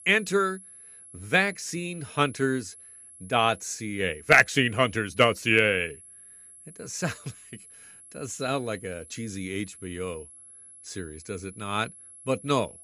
Enter vaccinehunters.ca vaccinehunters.ca It does sound like does sound like a cheesy HBO series, does it not? But no.